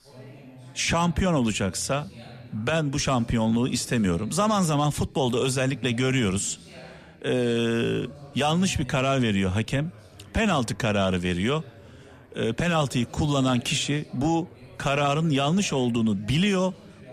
şampiyon olacaksa ben bu şampiyonluğu istemiyorum. Zaman zaman futbolda özellikle görüyoruz ee, yanlış bir karar veriyor hakem penaltı kararı veriyor. Penaltıyı kullanan kişi bu kararın yanlış olduğunu biliyor.